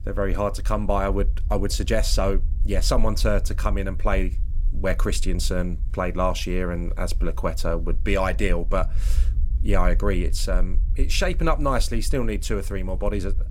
they're very hard to come by, I would, I would suggest. So, yeah, someone to, to come in and play. Where Christiansen played last year and Aspilaqueta would be ideal. But yeah, I agree. It's, um, it's shaping up nicely. Still need two or three more bodies, as,